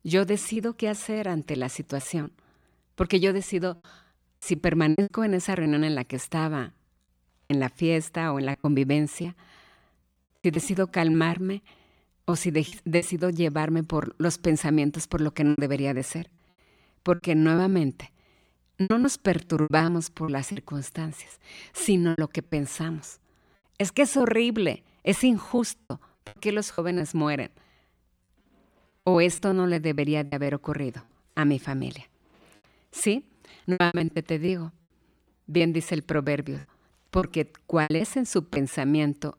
Yo decido qué hacer ante la situación. Porque yo decido si permanezco en esa reunión en la que estaba, en la fiesta o en la convivencia, si decido calmarme o si de, decido llevarme por los pensamientos, por lo que no debería de ser. Porque nuevamente no nos perturbamos por las circunstancias, sino lo que pensamos. Es que es horrible, es injusto, ¿por qué los jóvenes mueren? O esto no le debería de haber ocurrido a mi familia. Sí, nuevamente te digo, bien dice el proverbio, porque cuál es en su pensamiento,